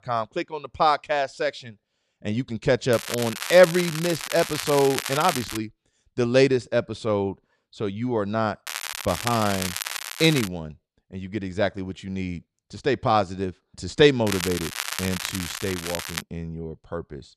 click on the podcast section and you can catch up on every missed episode and obviously the latest episode so you are not behind anyone and you get exactly what you need to stay positive to stay motivated and to stay walking in your purpose